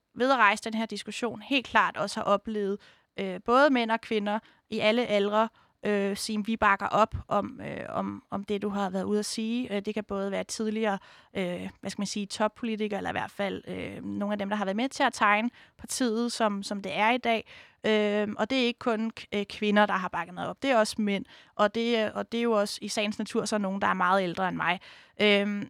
ved at rejse den her diskussion Helt klart også har oplevet øh, Både mænd og kvinder i alle aldre øh, sige, vi bakker op om, øh, om, om, det, du har været ude at sige. Det kan både være tidligere øh, hvad skal man sige, toppolitikere, eller i hvert fald øh, nogle af dem, der har været med til at tegne partiet, som, som det er i dag. Øh, og det er ikke kun kvinder, der har bakket noget op. Det er også mænd, og det, og det er jo også i sagens natur så er nogen, der er meget ældre end mig.